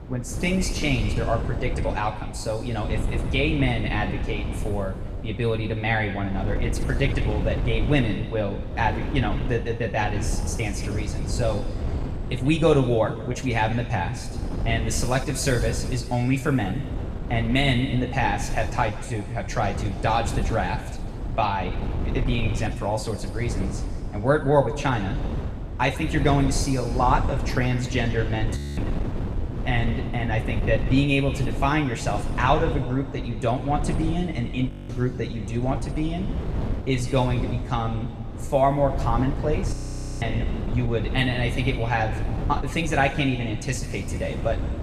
when things change, there are predictable outcomes. So, you know, if if gay men advocate for the ability to marry one another, it's predictable that gay women will advocate, you know, that that, that is, stands to reason. So if we go to war, which we have in the past, and the selective service is only for men, and men in the past have tried to have tried to dodge the draft by being exempt for all sorts of reasons. And we're at war with China. I think you're going to see a lot of transgender men to women, and and I think that being able to define yourself out of a group that you don't want to be in and into a group that you do want to be in is going to become far more commonplace than you would. And and I think it will have. Uh, things that I can't even anticipate today. But